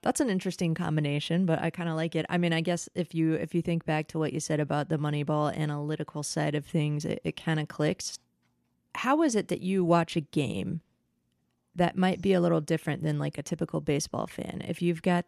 that's an interesting combination but i kind of like it i mean i guess if you if you think back to what you said about the moneyball analytical side of things it, it kind of clicks how is it that you watch a game that might be a little different than like a typical baseball fan if you've got